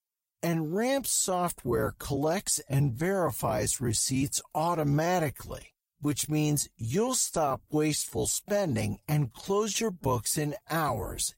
and ramp's software collects and verifies receipts automatically which means you'll stop wasteful spending and close your books in hours